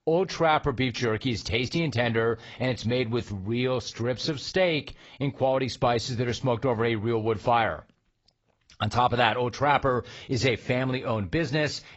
Old Trapper beef jerky is tasty and tender, and it's made with real strips of steak and quality spices that are smoked over a real wood fire. On top of that, Old Trapper is a family owned business